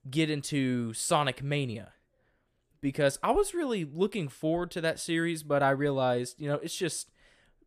get into sonic mania because i was really looking forward to that series but i realized you know it's just